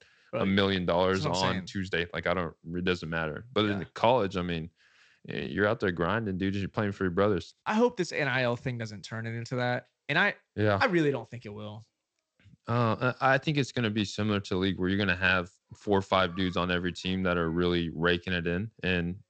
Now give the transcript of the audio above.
right. a million dollars on Tuesday. Like, I don't, it doesn't matter. But yeah. in college, I mean, you're out there grinding, dude. You're playing for your brothers. I hope this nil thing doesn't turn it into that. And I, yeah. I really don't think it will. Uh, I think it's going to be similar to league, where you're going to have four or five dudes on every team that are really raking it in, and